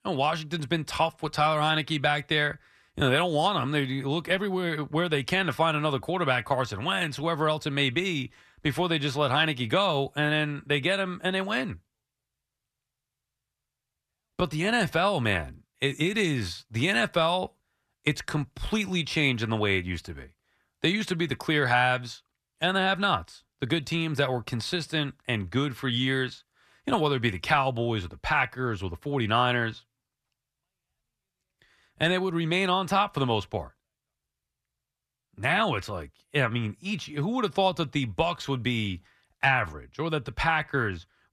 know, Washington's been tough with Tyler Heineke back there. You know they don't want him. They look everywhere where they can to find another quarterback, Carson Wentz, whoever else it may be, before they just let Heineke go and then they get him and they win. But the NFL, man it is the nfl it's completely changed in the way it used to be they used to be the clear haves and the have nots the good teams that were consistent and good for years you know whether it be the cowboys or the packers or the 49ers and they would remain on top for the most part now it's like yeah, i mean each who would have thought that the bucks would be average or that the packers